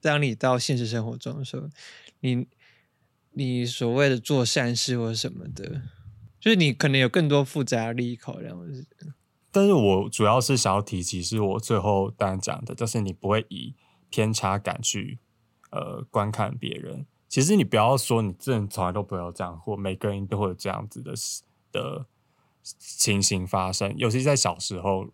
当你到现实生活中的时候，你你所谓的做善事或什么的，就是你可能有更多复杂利益考量，但是我主要是想要提及，是我最后当然讲的，就是你不会以偏差感去呃观看别人。其实你不要说，你真的从来都不要这样，或每个人都会有这样子的的情形发生。尤其在小时候